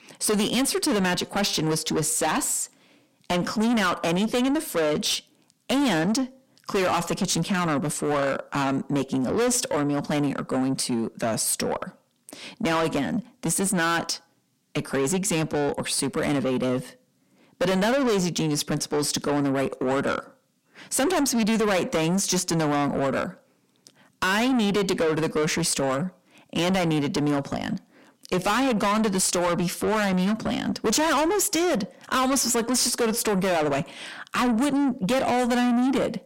so the answer to the magic question was to assess and clean out anything in the fridge and clear off the kitchen counter before um, making a list or meal planning or going to the store now again this is not a crazy example or super innovative but another lazy genius principle is to go in the right order Sometimes we do the right things just in the wrong order. I needed to go to the grocery store and I needed to meal plan. If I had gone to the store before I meal planned, which I almost did, I almost was like, let's just go to the store and get it out of the way. I wouldn't get all that I needed.